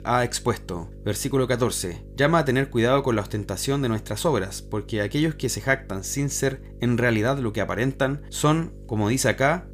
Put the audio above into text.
ha expuesto. Versículo 14 Llama a tener cuidado con la ostentación de nuestras obras, porque aquellos que se jactan sin ser en realidad lo que aparentan son, como dice acá,